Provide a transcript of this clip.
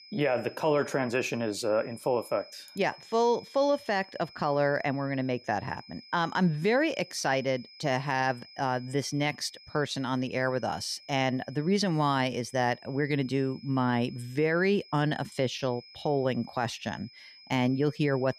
yeah the color transition is uh, in full effect yeah full full effect of color and we're gonna make that happen um, i'm very excited to have uh, this next person on the air with us and the reason why is that we're gonna do my very unofficial polling question and you'll hear what